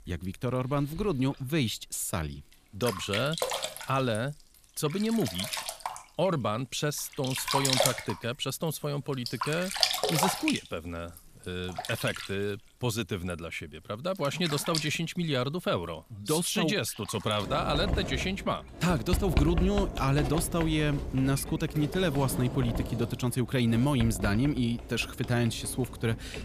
jak Wiktor Orban w grudniu, wyjść z sali. Dobrze, ale. Co by nie mówić, Orban przez tą swoją taktykę, przez tą swoją politykę uzyskuje pewne y, efekty pozytywne dla siebie, prawda? Właśnie dostał 10 miliardów euro. Do 30, co prawda, ale te 10 ma. Tak, dostał w grudniu, ale dostał je na skutek nie tyle własnej polityki dotyczącej Ukrainy, moim zdaniem, i też chwytając się słów, które